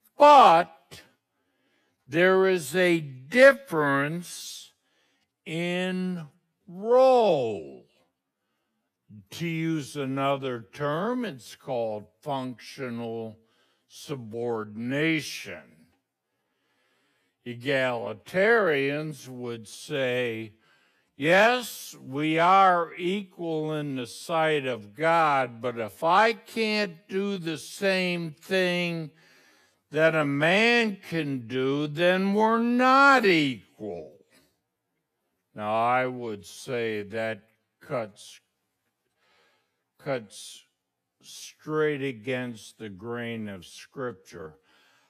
but. There is a difference in role. To use another term, it's called functional subordination. Egalitarians would say, yes, we are equal in the sight of God, but if I can't do the same thing that a man can do, then we're not equal. Now, I would say that cuts, cuts straight against the grain of Scripture.